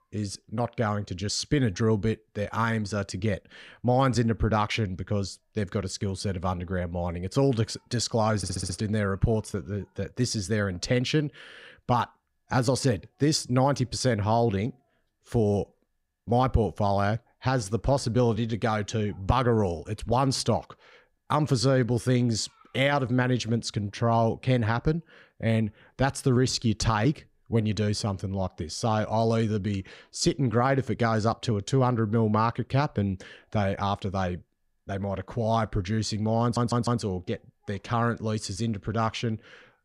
is not going to just spin a drill bit. Their aims are to get mines into production because they've got a skill set of underground mining. It's all di- disclosed in their reports that the, that this is their intention. But as I said, this ninety percent holding for my portfolio has the possibility to go to bugger all. It's one stock. Unforeseeable things out of management's control can happen, and that's the risk you take when you do something like this. So I'll either be sitting great if it goes up to a two hundred mil market cap, and they after they they might acquire producing mines or get their current leases into production.